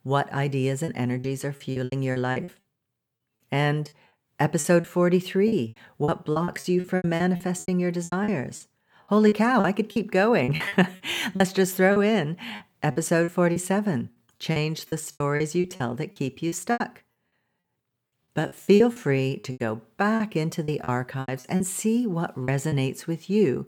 what ideas and energies are fueling your life? And episode 43, what blocks you from manifesting your desires? Holy cow, I could keep going. Let's just throw in episode 47. Change the stories you tell that keep you stuck. But feel free to go back into the archives and see what resonates with you